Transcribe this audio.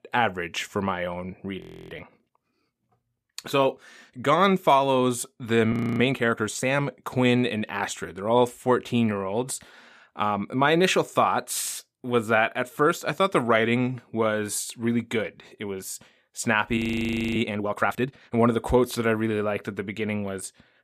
average for my own reading. So, Gone follows the main characters Sam Quinn and Astrid. They're all fourteen-year-olds. Um, my initial thoughts was that at first, I thought the writing was really good. It was snappy and well-crafted. And one of the quotes that I really liked at the beginning was,